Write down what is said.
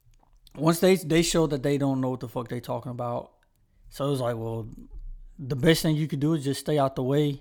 once they they show that they don't know what the fuck they talking about so it was like well the best thing you could do is just stay out the way